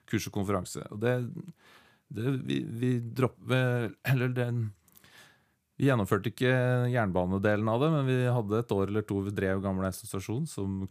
kurs og konferanse. Og det det vi, vi dropper, eller den, vi gjennomførte ikke jernbanedelen av det, men vi hadde et år eller to. vi drev gamle stasjon som